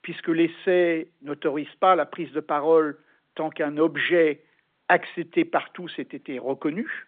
Puisque l'essai n'autorise pas la prise de parole tant qu'un objet accepté par tous été reconnu,